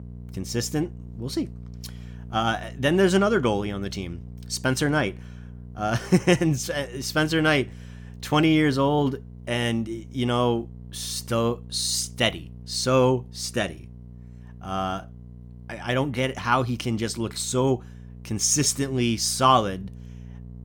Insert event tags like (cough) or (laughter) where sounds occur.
consistent, we'll see. Uh then there's another goalie on the team, Spencer Knight. Uh (laughs) and Spencer Knight, 20 years old and you know, so steady, so steady. Uh, I I don't get how he can just look so consistently solid.